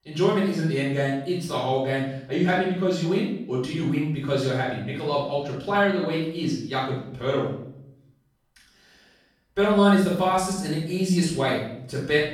Enjoyment isn't the end game; it's the whole game. Are you happy because you win, or do you win because you're happy? Michelob Ultra Player of the Week is Jakob Purtle. Bet online is the fastest and the easiest way. To bet